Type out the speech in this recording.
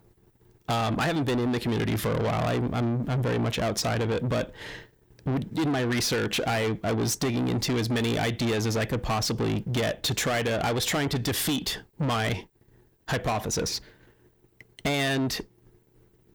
Um, I haven't been in the community for a while. I, I'm I'm very much outside of it. But w- in my research, I I was digging into as many ideas as I could possibly get to try to. I was trying to defeat my hypothesis. And